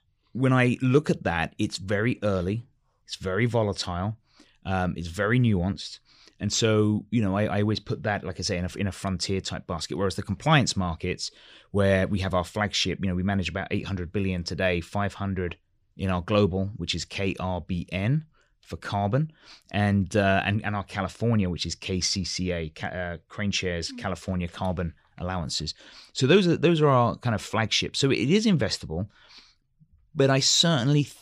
when I look at that, it's very early. It's very volatile. It's very nuanced. And so, you know, I, I always put that, like I say, in a, in a frontier type basket. Whereas the compliance markets, where we have our flagship, you know, we manage about 800 billion today, 500 in our global, which is KRBN for carbon, and uh, and, and our California, which is KCCA, uh, Crane Shares, mm-hmm. California Carbon Allowances. So those are, those are our kind of flagships. So it is investable, but I certainly